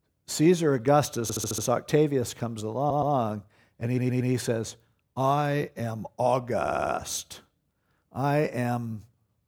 Caesar Augustus, Octavius comes along and he says, "I am August. I am